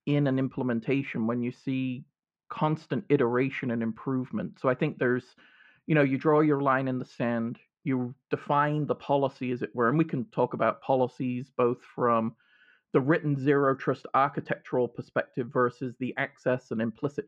in an implementation when you see constant iteration and improvement. So I think there's, you know, you draw your line in the sand, you define the policy, as it were, and we can talk about policies both from the written zero trust architectural perspective versus the access and implicit